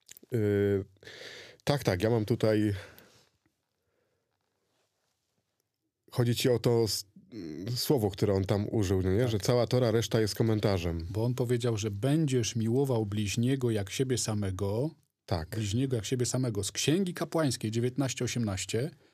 tak, tak. Ja mam tutaj... Chodzi ci o to słowo, które on tam użył, nie? Tak. Że cała Tora Reszta jest komentarzem. Bo on powiedział, że będziesz miłował bliźniego jak siebie samego. Tak. Bliźniego jak siebie samego. Z Księgi Kapłańskiej, 19-18...